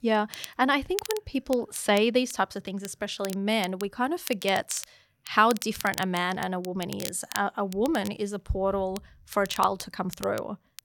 yeah and i think when people say these types of things especially men we kind of forget how different a man and a woman is a, a woman is a portal for a child to come through